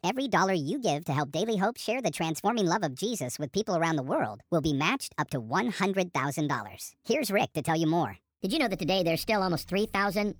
every dollar you give to help Daily Hope share the transforming love of Jesus with people around the world will be matched up to $100,000. Here's Rick to tell you more. Did you know that today there's still almost 3,000